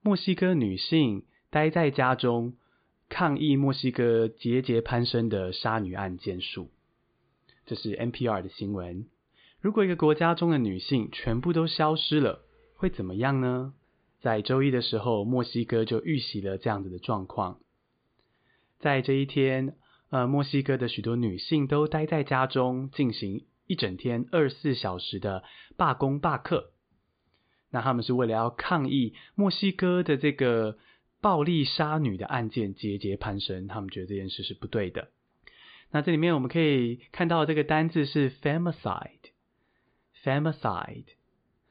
墨西哥女性待在家中抗议墨西哥节节攀升的杀女案件数。这是 NPR 的新闻。如果一个国家中的女性全部都消失了，会怎么样呢？在周一的时候，墨西哥就遇袭了这样子的状况。在这一天，呃，墨西哥的许多女性都待在家中，进行一整天二四小时的罢工罢课。那他们是为了要抗议墨西哥的这个暴力杀女的案件节节攀升，他们觉得这件事是不对的。那这里面我们可以看到这个单字是 femicide，femicide femicide。